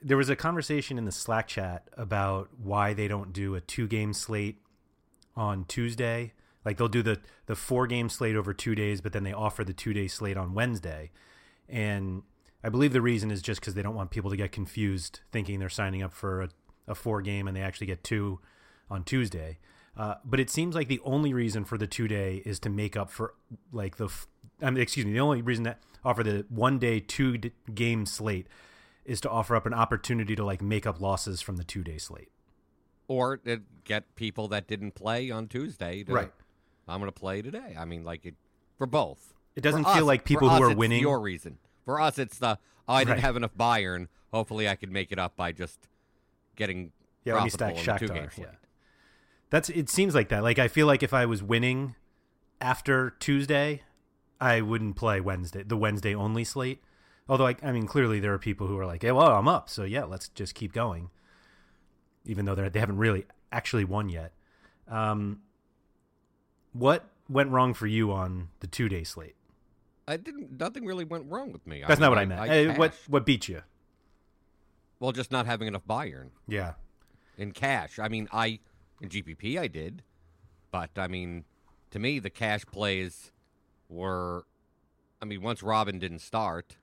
there was a conversation in the Slack chat about why they don't do a two-game slate on Tuesday. Like they'll do the, the four game slate over two days, but then they offer the two day slate on Wednesday, and I believe the reason is just because they don't want people to get confused thinking they're signing up for a, a four game and they actually get two on Tuesday. Uh, but it seems like the only reason for the two day is to make up for like the f- I mean, excuse me. The only reason that offer the one day two d- game slate is to offer up an opportunity to like make up losses from the two day slate, or uh, get people that didn't play on Tuesday, to- right? i'm going to play today i mean like it for both it doesn't for feel us, like people us, who are it's winning for your reason for us it's the oh, i didn't right. have enough Bayern. hopefully i could make it up by just getting yeah, stack two are, games yeah. that's it seems like that like i feel like if i was winning after tuesday i wouldn't play wednesday the wednesday only slate although i i mean clearly there are people who are like yeah hey, well i'm up so yeah let's just keep going even though they're they haven't really actually won yet um what went wrong for you on the two-day slate? I didn't. Nothing really went wrong with me. That's I not mean, what I, I meant. I hey, what, what beat you? Well, just not having enough Bayern. Yeah. In cash, I mean, I in GPP I did, but I mean, to me, the cash plays were, I mean, once Robin didn't start,